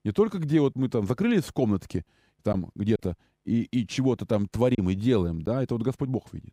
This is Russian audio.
не только где вот мы там закрылись в комнатке, там где-то, и чего-то там творим и делаем, да, это вот Господь Бог